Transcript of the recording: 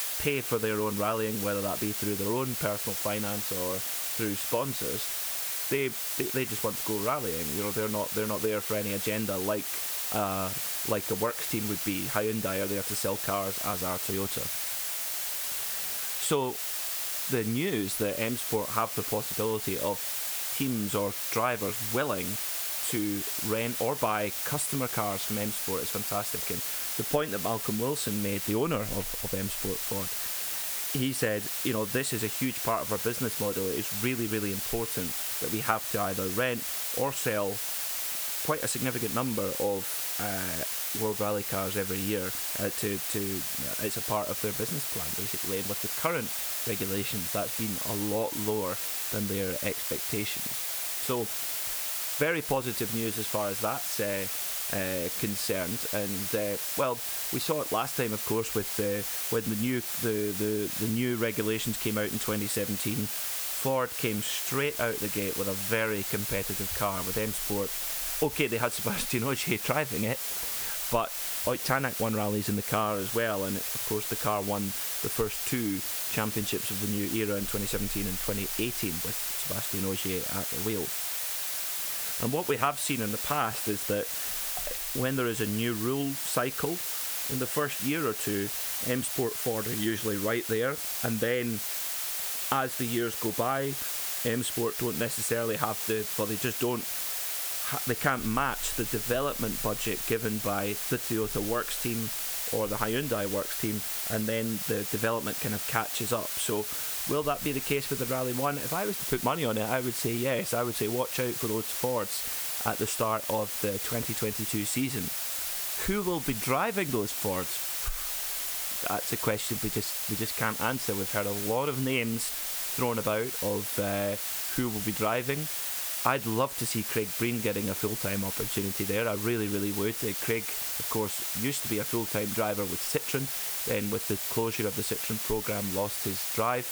pay for their own rallying whether that be through their own personal finance or through sponsors they they, they just want to go rallying you know they're not they're not there for any agenda like uh, like a works team would be Hyundai are there to sell cars as are Toyota so the news that M Sport have the possibility of teams or drivers willing to rent or buy customer cars from M Sport is fantastic, and the point that Malcolm Wilson made, the owner of of M Sport Ford, he said, you know, this is a huge part of our business model. It's really, really important that we have to either rent or sell quite a significant number of uh, World Rally cars every year. Uh, to to it's a part of their business plan, basically. And with the current regulations, that's been a lot lower than their expectations. So. Very positive news as far as that's uh, uh, concerned, and uh, well, we saw it last time, of course, with uh, when the new the, the, the new regulations came out in twenty seventeen. Ford came straight out the gate with a very competitive car with M Sport. Okay, they had Sebastian Ogier driving it, but Oitana won rallies in the car as well, and of course, the car won the first two championships of the new era in twenty seventeen and twenty eighteen with Sebastian Ogier at the wheel. And what we have seen in the past is that when there is a new rule cycle in the first year or two, M Sport Ford are usually right there. And then as the years go by, M Sport don't necessarily have the, well, they just don't, they can't match the development budget given by the Toyota Works team or the Hyundai Works team. And then the development kind of catches up. So, Will that be the case with the Rally One? If I was to put money on it, I would say yes. I would say watch out for those Fords at the start of the 2022 season. Who will be driving those Fords? That's a question we just we just can't answer. We've heard a lot of names thrown about of uh, who will be driving. I'd love to see Craig Breen getting a full time opportunity there. I really really would. Uh, Craig, of course, used to be a full time driver with Citroen. Then with the closure of the Citroen program, lost his drive.